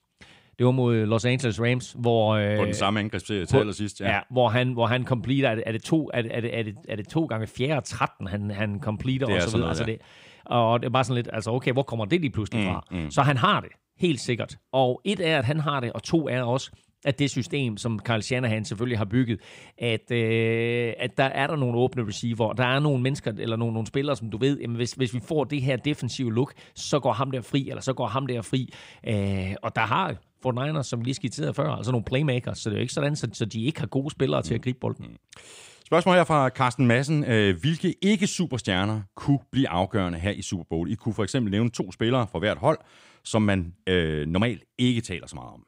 Det var mod Los Angeles Rams hvor øh, på den samme indspil til sidst ja. ja hvor han hvor han completer... Er det to er det, er det er det to gange fjerde 13 han han og så det er, osv. Sådan noget, ja. Og det er bare sådan lidt, altså okay, hvor kommer det lige pludselig fra? Mm, mm. Så han har det, helt sikkert. Og et er, at han har det, og to er også, at det system, som Karl Shanahan selvfølgelig har bygget, at, øh, at der er der nogle åbne receiver, der er nogle mennesker, eller nogle, nogle spillere, som du ved, jamen hvis, hvis vi får det her defensive look, så går ham der fri, eller så går ham der fri. Øh, og der har Fortnite'ere, som vi lige skitserede før, altså nogle playmakers, så det er jo ikke sådan, så, så de ikke har gode spillere mm. til at gribe bolden. Mm. Spørgsmål her fra Carsten Madsen. Hvilke ikke-superstjerner kunne blive afgørende her i Super Bowl? I kunne for eksempel nævne to spillere fra hvert hold, som man øh, normalt ikke taler så meget om.